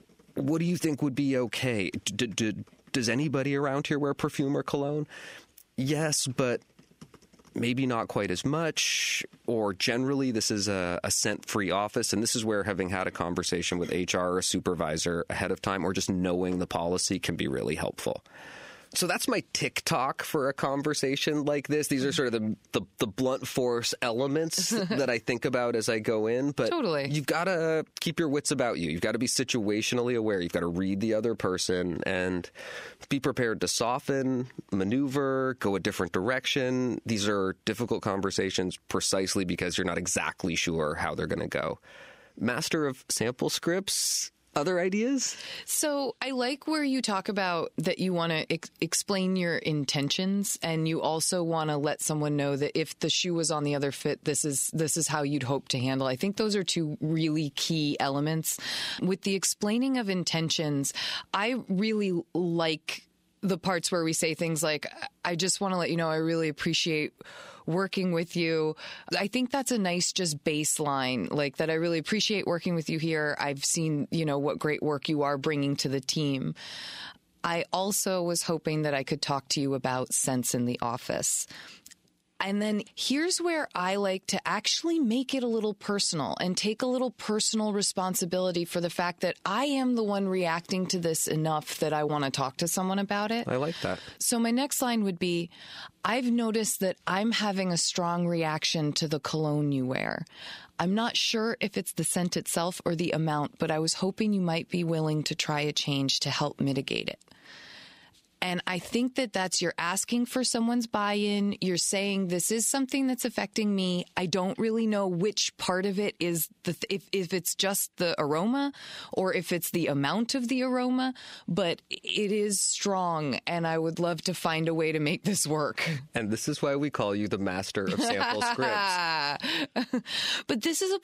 What do you think would be okay? D- d- does anybody around here wear perfume or cologne? Yes, but maybe not quite as much. Or generally, this is a, a scent free office, and this is where having had a conversation with HR or a supervisor ahead of time or just knowing the policy can be really helpful. So that's my TikTok for a conversation like this. These are sort of the the, the blunt force elements that I think about as I go in. But totally. you've gotta keep your wits about you. You've gotta be situationally aware, you've gotta read the other person and be prepared to soften, maneuver, go a different direction. These are difficult conversations precisely because you're not exactly sure how they're gonna go. Master of sample scripts other ideas? So I like where you talk about that you want to ex- explain your intentions and you also want to let someone know that if the shoe was on the other fit this is this is how you'd hope to handle. I think those are two really key elements. With the explaining of intentions, I really like the parts where we say things like I just want to let you know I really appreciate Working with you. I think that's a nice just baseline, like that. I really appreciate working with you here. I've seen, you know, what great work you are bringing to the team. I also was hoping that I could talk to you about sense in the office. And then here's where I like to actually make it a little personal and take a little personal responsibility for the fact that I am the one reacting to this enough that I want to talk to someone about it. I like that. So my next line would be. I've noticed that I'm having a strong reaction to the cologne you wear. I'm not sure if it's the scent itself or the amount, but I was hoping you might be willing to try a change to help mitigate it. And I think that that's you're asking for someone's buy in. You're saying, this is something that's affecting me. I don't really know which part of it is the, if, if it's just the aroma or if it's the amount of the aroma, but it is strong. And I would love to find a way to make this work. And this is why we call you the master of sample scripts. but this is a